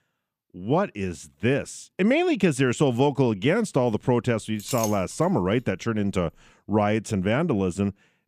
what is this? And mainly because they're so vocal against all the protests we saw last summer, right? That turned into riots and vandalism,